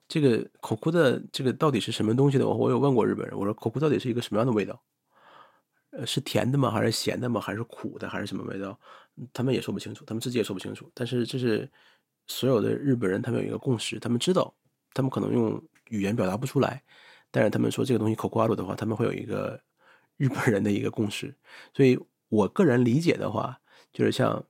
。这个“口苦”的这个到底是什么东西呢？我我有问过日本人，我说“口苦”到底是一个什么样的味道？呃，是甜的吗？还是咸的吗？还是苦的？还是什么味道？嗯、他们也说不清楚，他们自己也说不清楚。但是，这是所有的日本人他们有一个共识，他们知道，他们可能用语言表达不出来。但是他们说这个东西可瓜住的话，他们会有一个日本人的一个共识。所以我个人理解的话，就是像